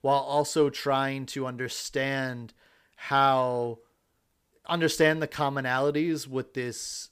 while also trying to understand how understand the commonalities with this